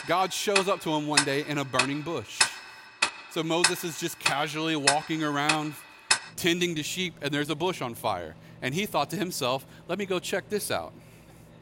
God shows up to him one day in a burning bush. So Moses is just casually walking around, tending to sheep, and there's a bush on fire. And he thought to himself, "Let me go check this out."